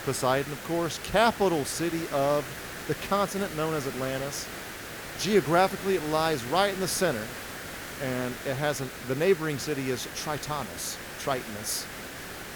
Poseidon, of course. Capital city of the continent known as Atlantis. Geographically, it lies right in the center, and it has a, the neighboring city is Tritonus. Tritonus.